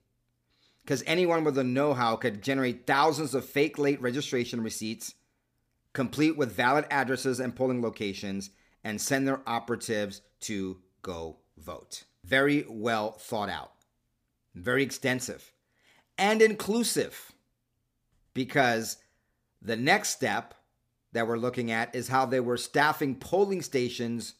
because anyone with a know-how could generate thousands of fake late registration receipts complete with valid addresses and polling locations and send their operatives to go vote very well thought out very extensive and inclusive because the next step that we're looking at is how they were staffing polling stations